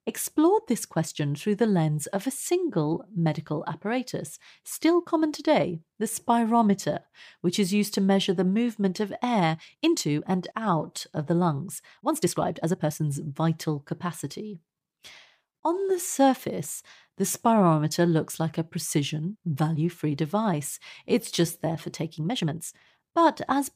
explored this question through the lens of a single medical apparatus, still common today, the spirometer, which is used to measure the movement of air into and out of the lungs, once described as a person's vital capacity. On the surface, the spirometer looks like a precision, value free device, it's just there for taking measurements. But as